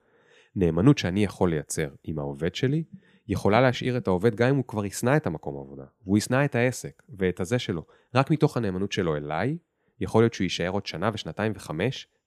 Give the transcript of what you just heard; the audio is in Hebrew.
נאמנות שאני יכול לייצר עם העובד שלי, יכולה להשאיר את העובד גם אם הוא כבר יסנא את המקום העבודה, והוא יסנא את העסק ואת הזה שלו. רק מתוך הנאמנות שלו אליי, יכול להיות שהוא יישאר עוד שנה ושנתיים וחמש,